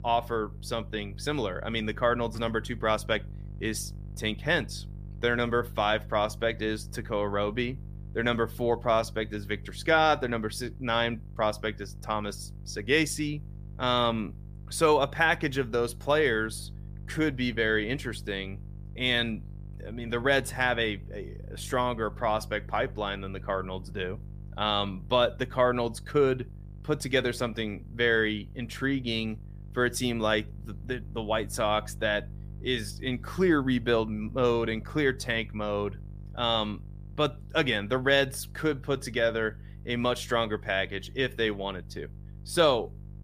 offer something similar. I mean, the Cardinals' number two prospect is Tank Hentz. Their number five prospect is Takoa Roby. Their number four prospect is Victor Scott. Their number six, nine prospect is Thomas Segesi. Um, So a package of those players could be very interesting. And I mean, the Reds have a, a stronger prospect pipeline than the Cardinals do. Um, but the cardinals could put together something very intriguing for a team like the, the, the white sox that is in clear rebuild mode and clear tank mode um but again the reds could put together a much stronger package if they wanted to so